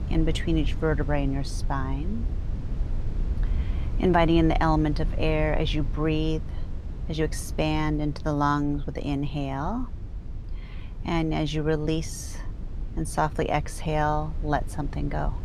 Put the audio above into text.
in between each vertebrae in your spine. Inviting in the element of air as you breathe, as you expand into the lungs with the inhale. And as you release and softly exhale, let something go.